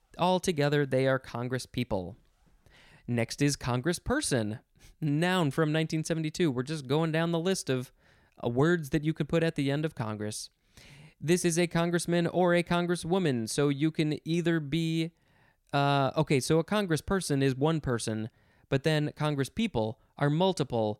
All together, they are congress people. Next is congressperson, noun from 1972. We're just going down the list of words that you could put at the end of Congress. This is a congressman or a congresswoman, so you can either be. Uh, okay, so a congressperson is one person, but then congress people are multiple.